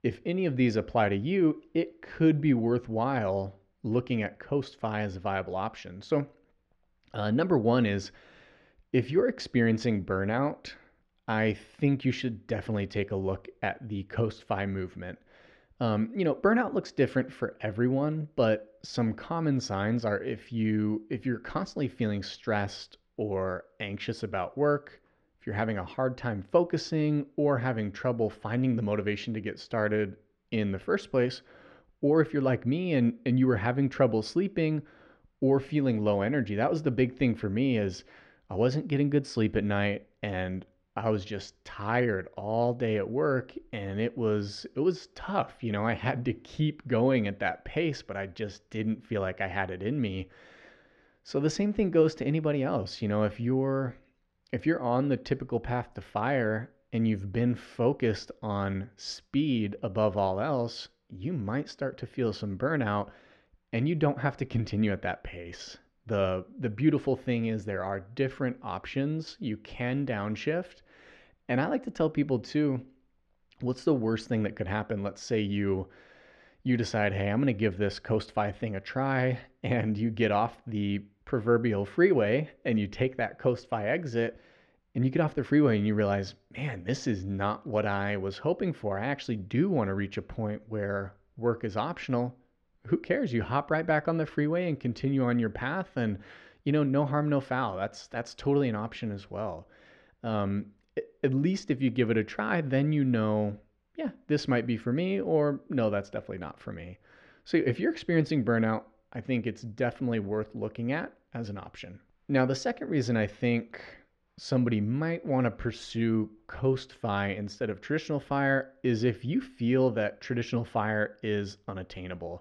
if any of these apply to you, it could be worthwhile looking at Coast Fi as a viable option. So, uh, number one is if you're experiencing burnout, I think you should definitely take a look at the Coast Fi movement. Um, you know, burnout looks different for everyone, but some common signs are if you if you're constantly feeling stressed or anxious about work if you're having a hard time focusing or having trouble finding the motivation to get started in the first place or if you're like me and and you were having trouble sleeping or feeling low energy that was the big thing for me is i wasn't getting good sleep at night and i was just tired all day at work and it was it was tough you know i had to keep going at that pace but i just didn't feel like i had it in me so the same thing goes to anybody else you know if you're if you're on the typical path to fire and you've been focused on speed above all else you might start to feel some burnout and you don't have to continue at that pace the, the beautiful thing is, there are different options you can downshift. And I like to tell people too what's the worst thing that could happen? Let's say you you decide, hey, I'm gonna give this Coast Fi thing a try, and you get off the proverbial freeway and you take that Coast Fi exit, and you get off the freeway and you realize, man, this is not what I was hoping for. I actually do wanna reach a point where work is optional. Who cares? You hop right back on the freeway and continue on your path, and you know, no harm, no foul. That's that's totally an option as well. Um, at least if you give it a try, then you know, yeah, this might be for me, or no, that's definitely not for me. So if you're experiencing burnout, I think it's definitely worth looking at as an option. Now, the second reason I think somebody might want to pursue coast fire instead of traditional fire is if you feel that traditional fire is unattainable.